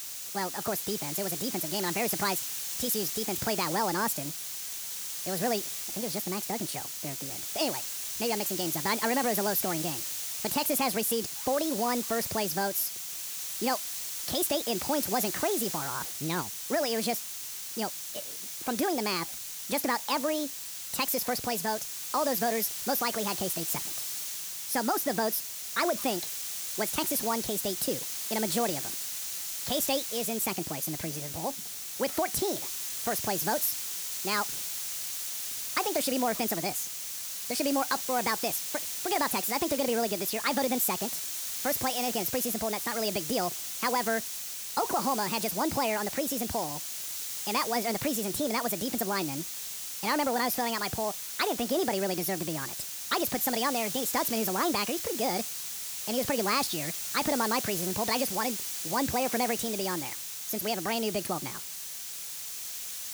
well, of course, defense. It was a defensive game. And I'm very surprised. TCU's defense played that well in Austin. It was really, I think it was just the Max Duggan show there at the end. But anyway, maybe I'm mixing games up, but I, I remember it was a low scoring game. But Texas has received 41 first place votes. You know, K State in points wasn't crazy far off. No. Really, it was just, you know, it, from doing the math, just about every Texas first place vote. All those voters most likely had K State second. So, most of the votes, I would think, was Texas 1, K State 2, in a majority of them. K State is in second place in the preseason poll with 14 first place votes. Now, I think there should be more offense over this. There should be more uproar about this. Forget about Texas. I think they're going to be really good this year. I voted them second. First play in it again, it's preseason poll, and that's not really a big deal. However, Oklahoma had just one player on the preseason poll, and that was on the preseason team, and that was a defensive lineman. And I remember when I was filling out my poll, I didn't think anybody really deserved to be on it. I just put somebody on there as Danny Stutzman, who's a linebacker. He's pretty good. And he was pretty good last year. I put him on my preseason poll, but I just wanted one player from every team to be on there since we have a brand new big 12 now